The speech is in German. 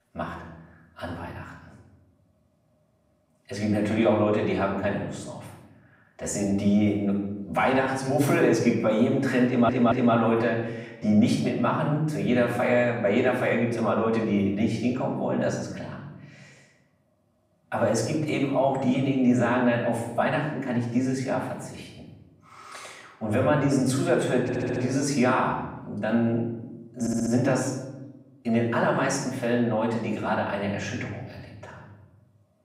macht an Weihnachten. Es gibt natürlich auch Leute, die haben keine Lust drauf. Das sind die Weihnachtsmuffel. Es gibt bei jedem Trend immer Leute, die nicht mitmachen. Zu jeder Feier, bei jeder Feier gibt es immer Leute, die nicht hinkommen wollen. Das ist klar. Aber es gibt eben auch diejenigen, die sagen: Nein, auf Weihnachten kann ich dieses Jahr verzichten. Und wenn man diesen Zusatz hört: Dieses Jahr, dann sind das in den allermeisten Fällen Leute, die gerade eine Erschütterung erlebt haben.